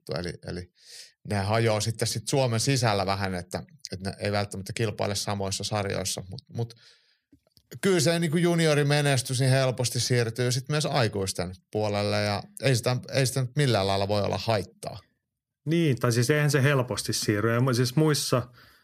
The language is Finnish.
Eli, eli ne hajoaa sitten sit Suomen sisällä vähän, että, että, ne ei välttämättä kilpaile samoissa sarjoissa, mut, mut kyllä se ei niin juniori menestys niin helposti siirtyy sit myös aikuisten puolelle ja ei sitä, nyt millään lailla voi olla haittaa. Niin, tai siis eihän se helposti siirry. Ja siis muissa